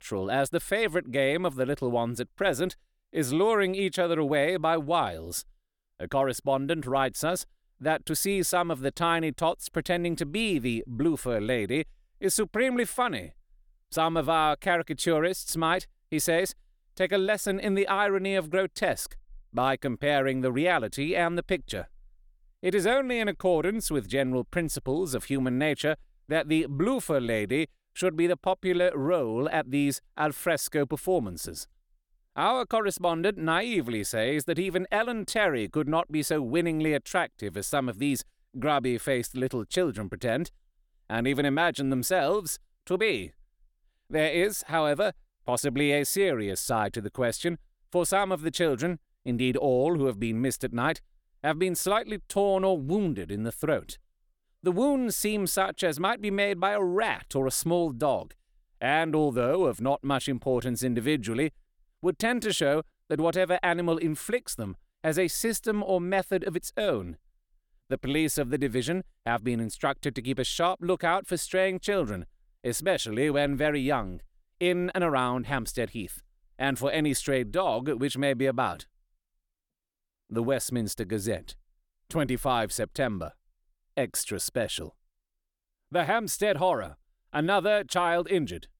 as the favourite game of the little ones at present is luring each other away by wiles a correspondent writes us that to see some of the tiny tots pretending to be the blue fur lady is supremely funny. Some of our caricaturists might, he says, take a lesson in the irony of grotesque by comparing the reality and the picture. It is only in accordance with general principles of human nature that the bloofer lady should be the popular role at these alfresco performances. Our correspondent naively says that even Ellen Terry could not be so winningly attractive as some of these grubby-faced little children pretend, and even imagine themselves to be there is however possibly a serious side to the question for some of the children indeed all who have been missed at night have been slightly torn or wounded in the throat the wounds seem such as might be made by a rat or a small dog and although of not much importance individually would tend to show that whatever animal inflicts them has a system or method of its own the police of the division have been instructed to keep a sharp lookout for straying children Especially when very young, in and around Hampstead Heath, and for any stray dog which may be about. The Westminster Gazette, 25 September. Extra Special. The Hampstead Horror. Another child injured.